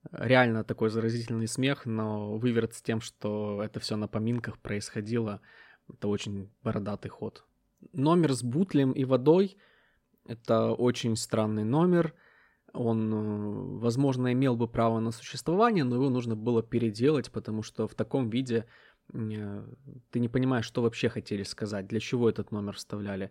реально такой заразительный смех, но выверт с тем, что это все на поминках происходило, это очень бородатый ход. Номер с бутлем и водой — это очень странный номер. Он, возможно, имел бы право на существование, но его нужно было переделать, потому что в таком виде ты не понимаешь, что вообще хотели сказать, для чего этот номер вставляли.